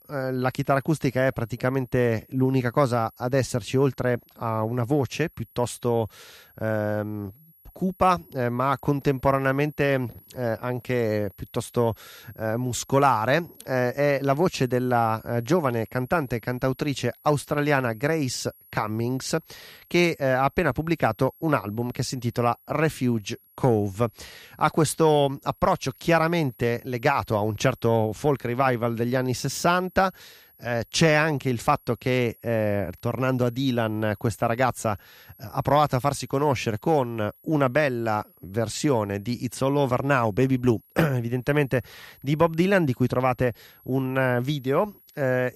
eh, la chitarra acustica è praticamente l'unica cosa ad esserci, oltre a una voce piuttosto. Ehm, Cuba, eh, ma contemporaneamente eh, anche piuttosto eh, muscolare eh, è la voce della eh, giovane cantante e cantautrice australiana Grace Cummings che eh, ha appena pubblicato un album che si intitola Refuge Cove. Ha questo approccio chiaramente legato a un certo folk revival degli anni 60. Eh, c'è anche il fatto che, eh, tornando a Dylan, questa ragazza eh, ha provato a farsi conoscere con una bella versione di It's All Over Now, Baby Blue, evidentemente di Bob Dylan, di cui trovate un uh, video.